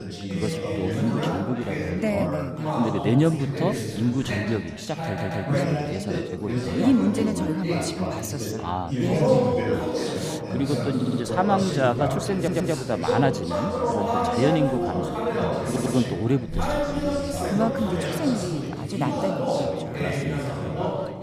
그것을 또 인구 절벽이라고 하거든요. 네. 네. 네. 근데 그 내년부터 인구 절벽이 시작될 것으로 네. 예상이 되고 있고요. 이 문제는 저희가 한번 짚어봤었어요. 아, 그렇습니까? 예, 예. 예. 그리고 또 이제 사망자가 출생자보다 많아지는 그런 그 자연 인구 감소. 그건 또 올해부터 시작된다는 거죠. 그만큼 이제 출생률이 아주 낮다는 얘기겠죠. 그렇습니다. 예.